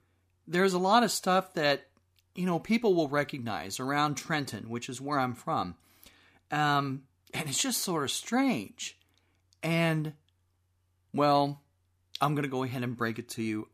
there's a lot of stuff that you know people will recognize around trenton which is where i'm from um and it's just sort of strange and well I'm going to go ahead and break it to you.